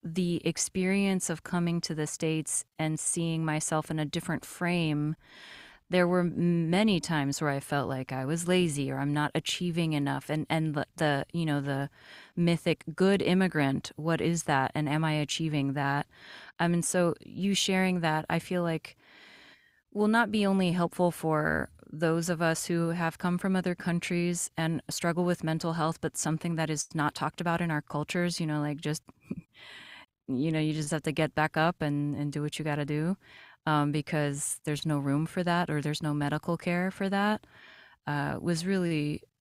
the experience of coming to the states and seeing myself in a different frame there were many times where i felt like i was lazy or i'm not achieving enough and and the, the you know the mythic good immigrant what is that and am i achieving that i mean so you sharing that i feel like Will not be only helpful for those of us who have come from other countries and struggle with mental health, but something that is not talked about in our cultures, you know, like just, you know, you just have to get back up and, and do what you got to do um, because there's no room for that or there's no medical care for that uh, was really.